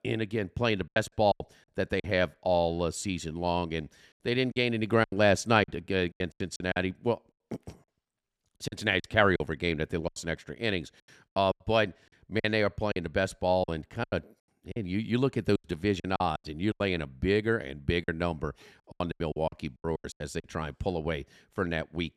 in, uh, again, playing the best ball that they have all uh, season long, and they didn't gain any ground last night against Cincinnati. Well, Cincinnati's carryover game that they lost in extra innings, uh, but, man, they are playing the best ball and kind of, and you, you look at those division odds and you're laying a bigger and bigger number on the Milwaukee Brewers as they try and pull away from that